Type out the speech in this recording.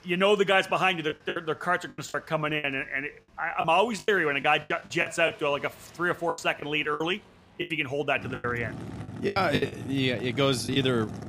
you know the guys behind you, their, their, their carts are going to start coming in. And, and it, I, I'm always leery when a guy j- jets out to like a three or four second lead early if he can hold that to the very end. Yeah it, yeah, it goes either